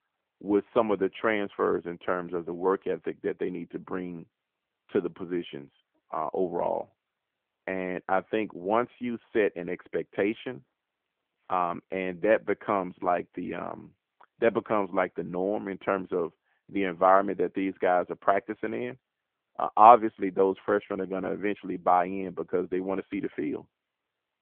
with some of the transfers in terms of the work ethic that they need to bring to the positions. Uh, overall, and I think once you set an expectation, um, and that becomes like the um, that becomes like the norm in terms of the environment that these guys are practicing in. Uh, obviously, those freshmen are going to eventually buy in because they want to see the field.